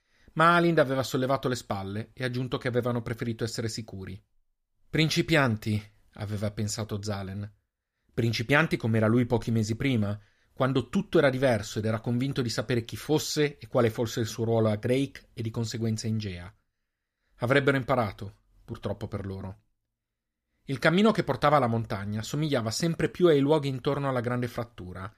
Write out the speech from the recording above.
ma Alind aveva sollevato le spalle e aggiunto che avevano preferito essere sicuri. Principianti, aveva pensato Zalen. Principianti come era lui pochi mesi prima, quando tutto era diverso ed era convinto di sapere chi fosse e quale fosse il suo ruolo a Greik e di conseguenza in Gea. Avrebbero imparato, purtroppo per loro. Il cammino che portava alla montagna somigliava sempre più ai luoghi intorno alla grande frattura,